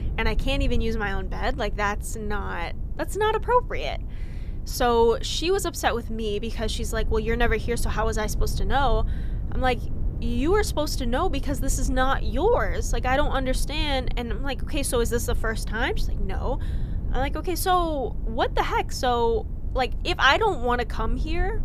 and i can't even use my own bed like that's not that's not appropriate so she was upset with me because she's like well you're never here so how was i supposed to know i'm like you are supposed to know because this is not yours like i don't understand and i'm like okay so is this the first time she's like no i'm like okay so what the heck so like if i don't want to come here